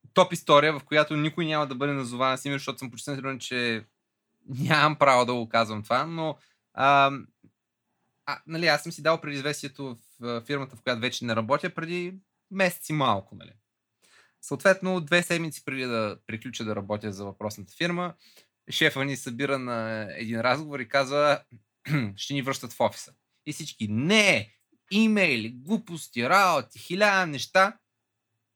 топ-история, в която никой няма да бъде назован с име, защото съм почти сигурен, че нямам право да го казвам това, но... А, а, нали, аз съм си дал предизвестието в а, фирмата, в която вече не работя, преди месеци малко, нали? Съответно, две седмици преди да приключа да работя за въпросната фирма, шефът ни събира на един разговор и казва, ще ни връщат в офиса. И всички, не, имейли, глупости, работи, хиляда неща,